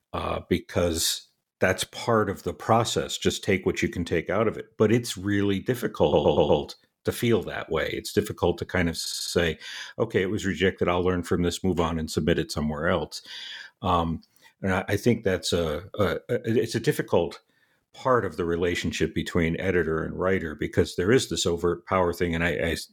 because. That's part of the process. Just take what you can take out of it. But it's really difficult to feel that way. It's difficult to kind of say, "Okay, it was rejected. I'll learn from this, move on, and submit it somewhere else." Um, and I, I think that's a—it's a, a, a difficult part of the relationship between editor and writer because there is this overt power thing. And I, I